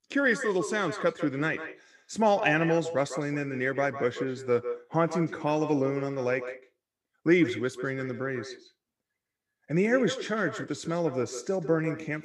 Curious little sounds cut through the night small animals rustling in the nearby bushes, the haunting call of a loon on the lake, leaves whispering in the breeze. And the air was charged with the smell of the still burning